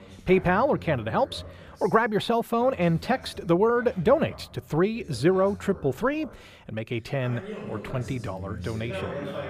PayPal or Canada Helps. Or grab your cell phone and text the word donate to 30333 and make a 10 or $20 donation.